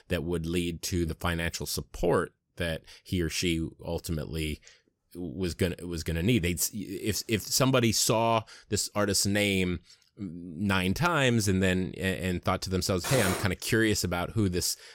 that would lead to the financial support that he or she ultimately was gonna was gonna need. They'd if if somebody saw this artist's name nine times and then, and thought to themselves, Hey, I'm kind of curious about who this,